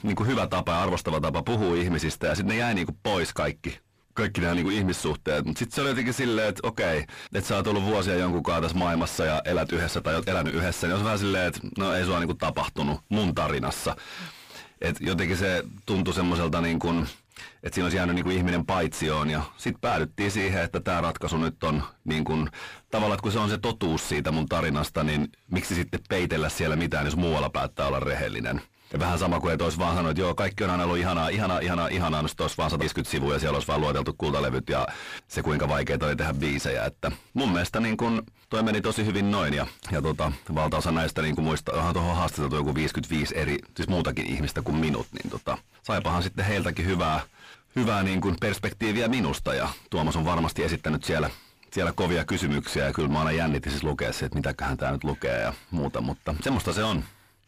niin kuin hyvä tapa ja arvostava tapa puhua ihmisistä, ja sitten ne jäi niin kuin pois kaikki. Kaikki nämä niin kuin ihmissuhteet, mutta sitten se oli jotenkin silleen, että okei, että sä oot ollut vuosia jonkun kanssa tässä maailmassa ja elät yhdessä tai oot elänyt yhdessä, niin olisi vähän silleen, että no ei sua niin kuin tapahtunut mun tarinassa. Et jotenkin se tuntui semmoiselta niin kuin et siinä olisi jäänyt niin kuin ihminen paitsi on ja sitten päädyttiin siihen, että tämä ratkaisu nyt on kuin, niin tavallaan, kun se on se totuus siitä mun tarinasta, niin miksi sitten peitellä siellä mitään, jos muualla päättää olla rehellinen. Ja vähän sama kuin, että olisi vaan sanonut, että Joo, kaikki on aina ollut ihanaa, ihanaa, ihanaa, ihanaa, ja olisi vaan 150 sivuja, siellä olisi vaan luoteltu kultalevyt ja se kuinka vaikeita oli tehdä viisejä. Että mun mielestä niin kun, toi meni tosi hyvin noin ja, ja tota, valtaosa näistä niin kun muista, haastateltu joku 55 eri, siis muutakin ihmistä kuin minut, niin tota, saipahan sitten heiltäkin hyvää, hyvää niin kuin perspektiiviä minusta ja Tuomas on varmasti esittänyt siellä, siellä kovia kysymyksiä ja kyllä mä aina jännittynyt lukea se, että mitäköhän nyt lukee ja muuta, mutta semmoista se on.